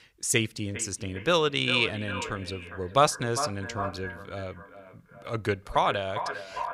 safety and sustainability and in terms of robustness and in terms of uh, a good product